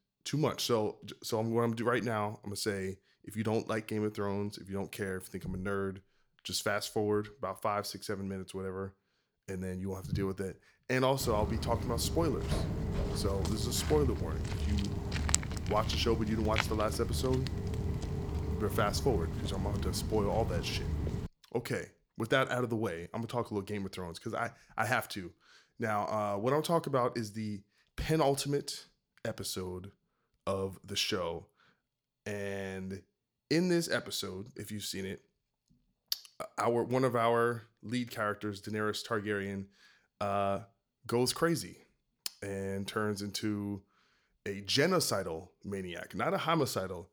too much so so what I'm gonna do right now I'm gonna say if you don't like game of Thrones if you don't care if you think I'm a nerd just fast forward about five, six, seven minutes, whatever, and then you will have to deal with it. And also, I'll be talking about spoilers. So, this is a spoiler warning. If you watch the show but you didn't watch the last episode, you better fast forward because I'm about to spoil all that shit. Okay, with that out of the way, I'm going to talk a little Game of Thrones because I, I have to. Now, uh, what I'll talk about is the penultimate episode of the show. And in this episode, if you've seen it, our one of our lead characters, Daenerys Targaryen, uh goes crazy and turns into a genocidal maniac, not a homicidal